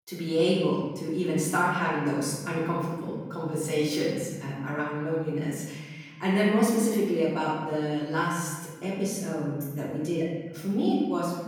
to be able to even start having those uncomfortable conversations uh, around loneliness. And then, more specifically, about the last episode that we did, for me, it was